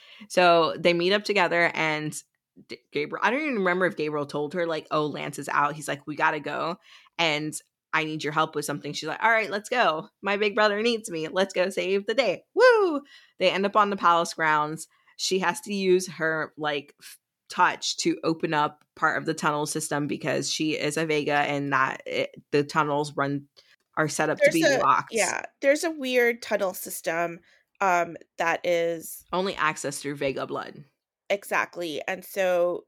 So they meet up together and Gabriel, I don't even remember if Gabriel told her, like, oh, Lance is out. He's like, we gotta go and I need your help with something. She's like, all right, let's go. My big brother needs me. Let's go save the day. Woo! They end up on the palace grounds. She has to use her, like, Touch to open up part of the tunnel system because she is a Vega and that it, the tunnels run are set up there's to be a, locked. Yeah, there's a weird tunnel system um that is only accessed through Vega blood. Exactly. And so